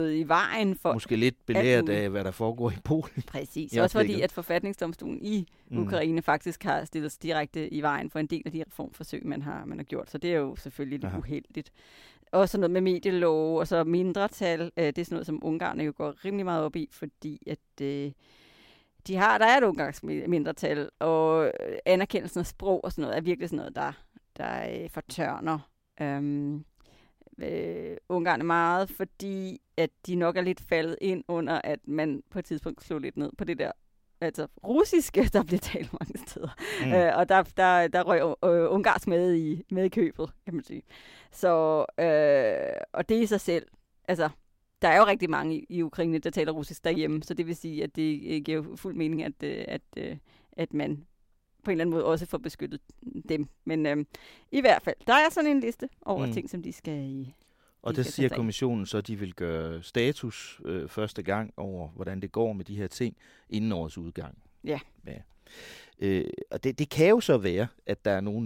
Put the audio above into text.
i vejen for... Måske lidt belæret af, hvad der foregår i Polen. Præcis. Også fordi, at forfatningsdomstolen i Ukraine mm. faktisk har stillet sig direkte i vejen for en del af de reformforsøg, man har, man har gjort. Så det er jo selvfølgelig lidt Aha. uheldigt. Og så noget med medielov og så mindretal. Det er sådan noget, som Ungarn jo går rimelig meget op i, fordi at... de har, der er et ungarsk mindretal, og anerkendelsen af sprog og sådan noget er virkelig sådan noget, der, der fortørner Ungarn meget, fordi at de nok er lidt faldet ind under, at man på et tidspunkt slog lidt ned på det der altså, russiske, der bliver talt mange steder. Mm. Æh, og der, der, der røg øh, ungarsk med i med i købet, kan man sige. Så, øh, og det i sig selv. Altså, der er jo rigtig mange i, i Ukraine, der taler russisk derhjemme, så det vil sige, at det giver fuld mening, at at, at man på en eller anden måde også få beskyttet dem. Men øhm, i hvert fald, der er sådan en liste over mm. ting, som de skal. De og det skal siger tætale. kommissionen, så de vil gøre status øh, første gang over, hvordan det går med de her ting, inden årets udgang. Ja. ja. Øh, og det, det kan jo så være, at der er